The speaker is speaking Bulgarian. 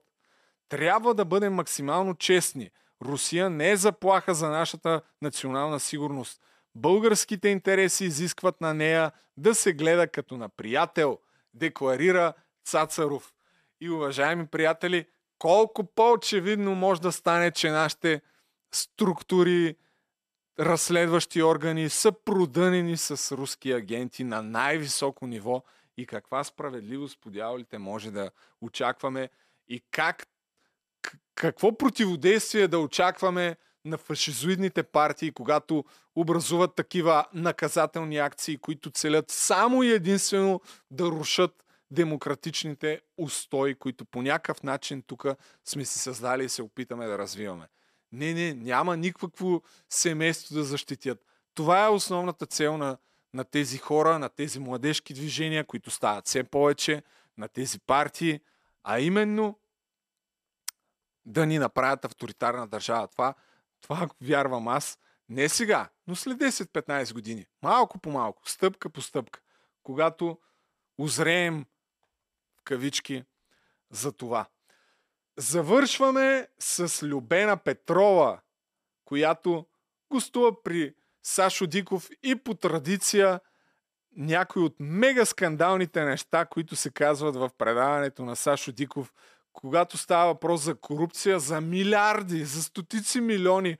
Трябва да бъдем максимално честни. Русия не е заплаха за нашата национална сигурност. Българските интереси изискват на нея да се гледа като на приятел декларира Цацаров. И уважаеми приятели, колко по-очевидно може да стане, че нашите структури, разследващи органи са продънени с руски агенти на най-високо ниво и каква справедливост по може да очакваме и как, к- какво противодействие да очакваме на фашизоидните партии, когато образуват такива наказателни акции, които целят само и единствено да рушат демократичните устои, които по някакъв начин тук сме си създали и се опитаме да развиваме. Не, не, няма никакво семейство да защитят. Това е основната цел на, на тези хора, на тези младежки движения, които стават все повече, на тези партии, а именно да ни направят авторитарна държава. Това това вярвам аз. Не сега, но след 10-15 години. Малко по малко, стъпка по стъпка. Когато в кавички за това. Завършваме с Любена Петрова, която гостува при Сашо Диков и по традиция някои от мега скандалните неща, които се казват в предаването на Сашо Диков, когато става въпрос за корупция, за милиарди, за стотици милиони